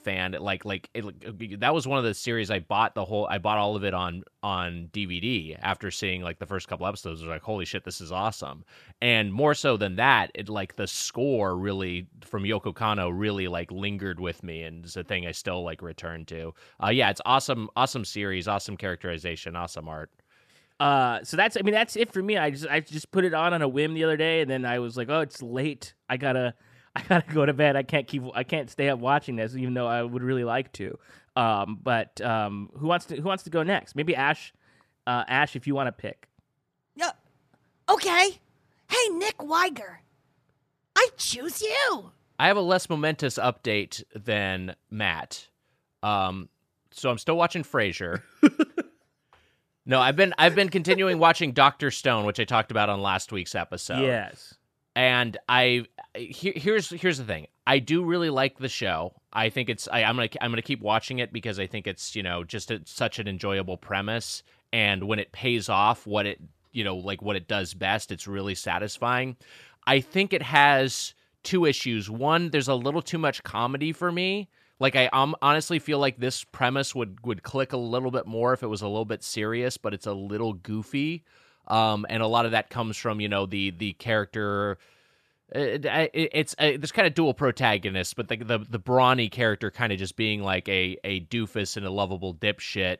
fan it, like like it, it, that was one of the series I bought the whole I bought all of it on on DVD after seeing like the first couple episodes I was like holy shit this is awesome and more so than that it like the score really from Yoko Kano really like lingered with me and it's a thing I still like return to uh yeah it's awesome awesome series awesome characterization awesome art uh so that's i mean that's it for me i just i just put it on on a whim the other day and then i was like oh it's late i gotta i gotta go to bed i can't keep i can't stay up watching this even though i would really like to um but um who wants to who wants to go next maybe ash uh ash if you want to pick uh, okay hey nick weiger i choose you i have a less momentous update than matt um so i'm still watching frasier No, I've been I've been continuing watching Doctor Stone, which I talked about on last week's episode. Yes, and I here's here's the thing. I do really like the show. I think it's I, I'm gonna I'm gonna keep watching it because I think it's you know just a, such an enjoyable premise, and when it pays off, what it you know like what it does best, it's really satisfying. I think it has two issues. One, there's a little too much comedy for me. Like I um, honestly feel like this premise would, would click a little bit more if it was a little bit serious, but it's a little goofy, um, and a lot of that comes from you know the the character. It, it, it's this kind of dual protagonist, but the, the the brawny character kind of just being like a a doofus and a lovable